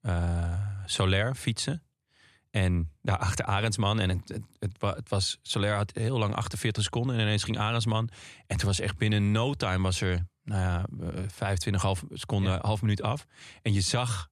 Soler fietsen. En nou, achter Arendsman. En het, het, het, het was Soler Had heel lang 48 seconden. En ineens ging Arendsman. En toen was echt binnen no time. Was er. Nou ja, 25 half, seconden, ja. half minuut af. En je zag